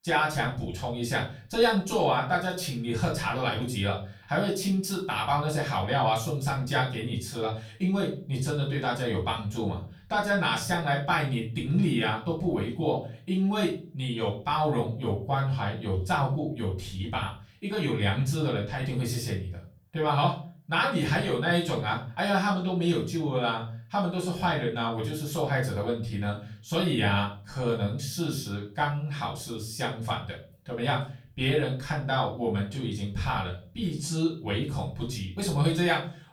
加强补充一下。这样做啊，大家请你喝茶都来不及了，还会亲自打包那些好料啊，送上家给你吃了。因为你真的对大家有帮助嘛，大家拿香来拜你顶礼啊，都不为过。因为你有包容、有关怀、有照顾、有提拔，一个有良知的人，他一定会谢谢你的，对吧？好。哪里还有那一种啊？哎呀，他们都没有救了啦，他们都是坏人呐、啊，我就是受害者的问题呢。所以呀、啊，可能事实刚好是相反的。怎么样？别人看到我们就已经怕了，避之唯恐不及。为什么会这样